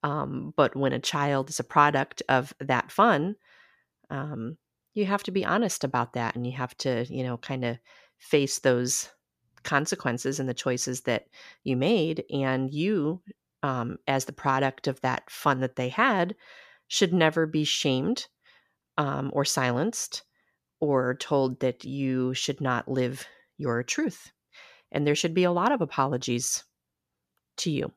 um but when a child is a product of that fun um you have to be honest about that and you have to you know kind of face those consequences and the choices that you made and you um as the product of that fun that they had should never be shamed um or silenced or told that you should not live your truth, and there should be a lot of apologies to you.